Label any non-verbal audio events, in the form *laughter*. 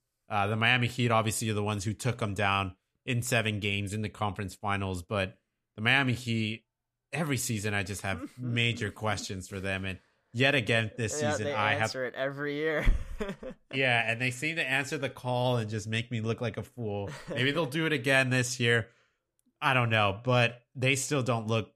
the Miami Heat obviously are the ones who took them down in seven games in the conference finals. But the Miami Heat every season I just have *laughs* major questions for them. And Yet again this yeah, season. They I have answer it every year. *laughs* yeah, and they seem to answer the call and just make me look like a fool. Maybe *laughs* yeah. they'll do it again this year. I don't know. But they still don't look